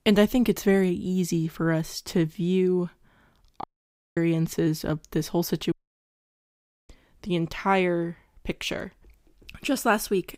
And I think it's very easy for us to view experiences of this whole situation the entire picture. Just last week,